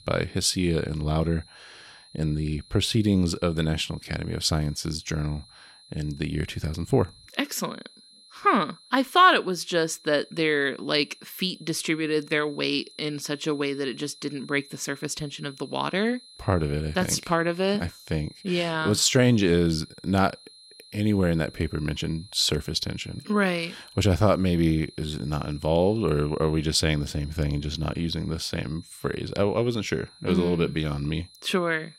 by Hesia and Lauder in the Proceedings of the National Academy of Sciences Journal in the year 2004. Excellent. Huh. I thought it was just that their like feet distributed their weight in such a way that it just didn't break the surface tension of the water. Part of it. I That's think. part of it. I think. Yeah. Well, what's strange is not anywhere in that paper mentioned surface tension. Right. Which I thought maybe is not involved, or are we just saying the same thing and just not using the same phrase? I, I wasn't sure. It was mm. a little bit beyond me. Sure.